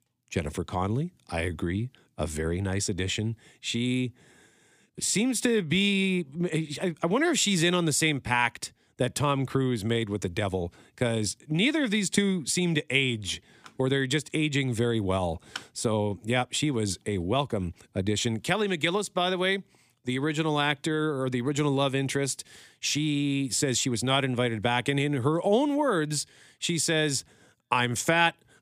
Jennifer Connolly, I agree, a very nice addition. She Seems to be. I wonder if she's in on the same pact that Tom Cruise made with the devil because neither of these two seem to age or they're just aging very well. So, yeah, she was a welcome addition. Kelly McGillis, by the way, the original actor or the original love interest, she says she was not invited back. And in her own words, she says, I'm fat,